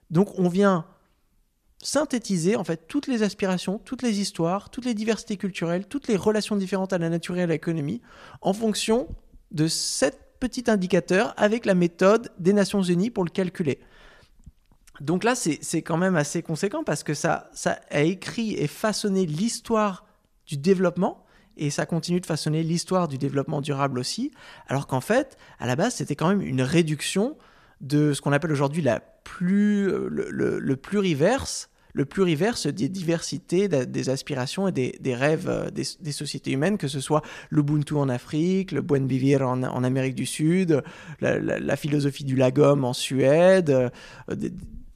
Donc on vient synthétiser en fait toutes les aspirations, toutes les histoires, toutes les diversités culturelles, toutes les relations différentes à la nature et à l'économie en fonction de cette petite indicateur avec la méthode des Nations Unies pour le calculer. Donc là c'est, c'est quand même assez conséquent parce que ça ça a écrit et façonné l'histoire du développement et ça continue de façonner l'histoire du développement durable aussi alors qu'en fait à la base c'était quand même une réduction de ce qu'on appelle aujourd'hui la plus le, le, le pluriverse le pluriverse des diversités, des aspirations et des, des rêves des, des sociétés humaines, que ce soit l'Ubuntu en Afrique, le Buen Vivir en, en Amérique du Sud, la, la, la philosophie du Lagom en Suède. Euh, des,